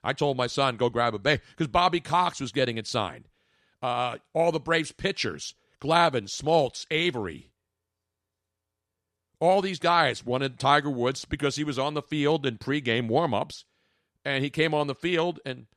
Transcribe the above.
I told my son go grab a baseball because Bobby Cox was getting it signed. Uh, all the Braves pitchers, Glavin, Smoltz, Avery, all these guys wanted Tiger Woods because he was on the field in pregame warmups. And he came on the field, and